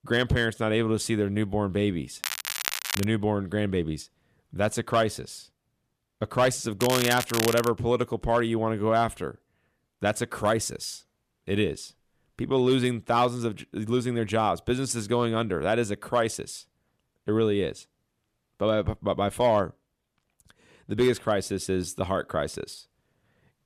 grandparents not able to see their newborn babies. the newborn grandbabies. that's a crisis. a crisis of going after whatever political party you want to go after. that's a crisis. it is. people losing thousands of losing their jobs. businesses going under. that is a crisis. it really is. but by, by, by far the biggest crisis is the heart crisis.